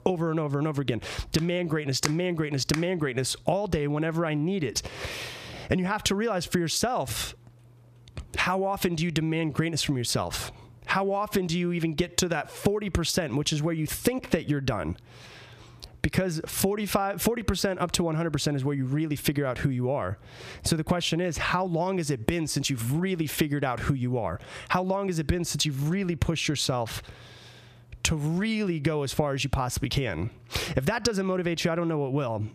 over and over and over again, demand greatness, demand greatness, demand greatness all day whenever I need it. And you have to realize for yourself, how often do you demand greatness from yourself? How often do you even get to that 40%, which is where you think that you're done? Because 45, 40% up to 100% is where you really figure out who you are. So the question is, how long has it been since you've really figured out who you are? How long has it been since you've really pushed yourself to really go as far as you possibly can? If that doesn't motivate you, I don't know what will.